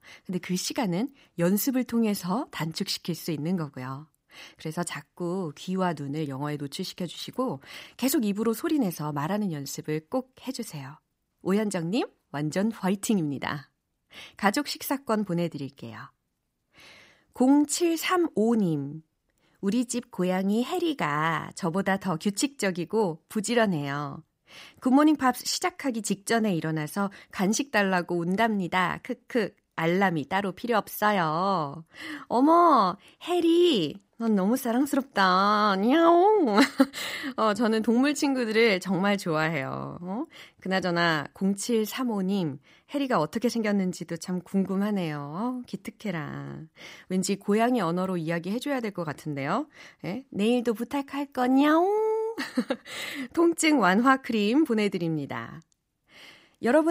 근데 그 시간은 연습을 통해서 단축시킬 수 있는 거고요. 그래서 자꾸 귀와 눈을 영어에 노출시켜 주시고 계속 입으로 소리 내서 말하는 연습을 꼭해 주세요. 오현정 님, 완전 화이팅입니다 가족 식사권 보내 드릴게요. 0735님, 우리 집 고양이 해리가 저보다 더 규칙적이고 부지런해요. 굿모닝 밥 시작하기 직전에 일어나서 간식 달라고 온답니다. 크크. 알람이 따로 필요 없어요. 어머, 해리, 넌 너무 사랑스럽다. 야옹. 어, 저는 동물 친구들을 정말 좋아해요. 어, 그나저나 0735님 해리가 어떻게 생겼는지도 참 궁금하네요. 기특해라. 왠지 고양이 언어로 이야기 해줘야 될것 같은데요. 네? 내일도 부탁할 거냐옹. 통증 완화 크림 보내드립니다.